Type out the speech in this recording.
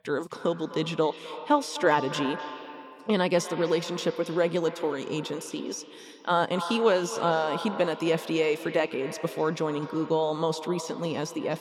of Global Digital Health Strategy and i guess the relationship with regulatory agencies uh, and he was uh, he'd been at the fda for decades before joining google most recently as the